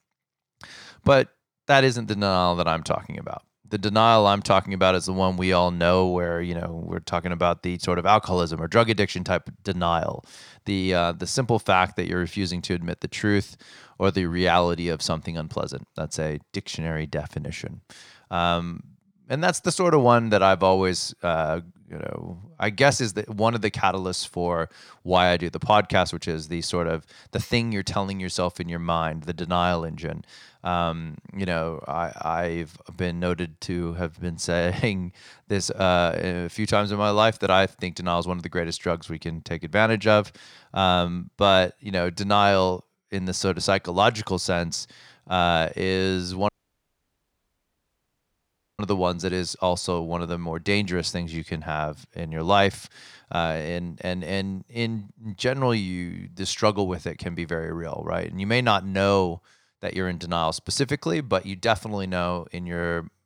But that isn't the denial that I'm talking about. The denial I'm talking about is the one we all know, where you know we're talking about the sort of alcoholism or drug addiction type of denial, the uh, the simple fact that you're refusing to admit the truth or the reality of something unpleasant. That's a dictionary definition, um, and that's the sort of one that I've always. Uh, you know, I guess is the, one of the catalysts for why I do the podcast, which is the sort of the thing you're telling yourself in your mind, the denial engine. Um, you know, I, I've been noted to have been saying this uh, a few times in my life that I think denial is one of the greatest drugs we can take advantage of. Um, but, you know, denial in the sort of psychological sense uh, is one of the ones that is also one of the more dangerous things you can have in your life. Uh, and and and in general, you the struggle with it can be very real, right? And you may not know that you're in denial specifically, but you definitely know in your